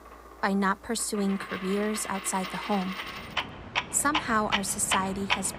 by not pursuing careers outside the home. Somehow our society has